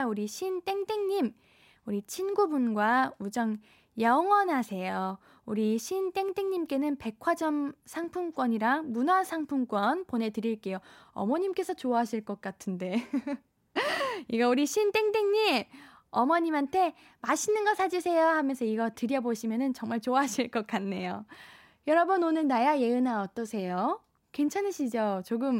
우리 신땡땡 님. 우리 친구분과 우정 영원하세요. 우리 신땡땡 님께는 백화점 상품권이랑 문화 상품권 보내 드릴게요. 어머님께서 좋아하실 것 같은데. 이거 우리 신땡땡 님, 어머님한테 맛있는 거사 주세요 하면서 이거 드려 보시면 정말 좋아하실 것 같네요. 여러분 오늘 나야 예은아 어떠세요? 괜찮으시죠? 조금